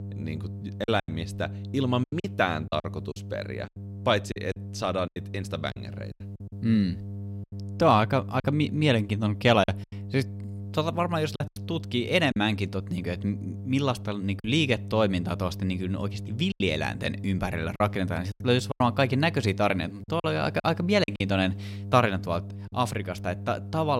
niin kuin eläimistä ilman mitään tarkoitusperiä, paitsi että saadaan niitä instabängereitä. Mm. Tuo on aika, aika mielenkiintoinen kela. Ja siis, varmaan jos lähtisi tutkimaan enemmänkin totta, niin kuin, että millaista niin kuin liiketoimintaa tuosta niin oikeasti villieläinten ympärillä rakennetaan, niin löytyisi varmaan kaiken näköisiä tarinoita, mutta tuolla on jo aika, aika mielenkiintoinen tarina tuolta Afrikasta, että